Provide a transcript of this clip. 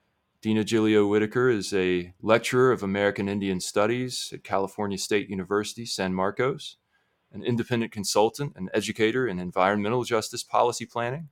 Dina Gilio Whitaker is a lecturer of American Indian Studies at California State University, San Marcos, an independent consultant and educator in environmental justice policy planning.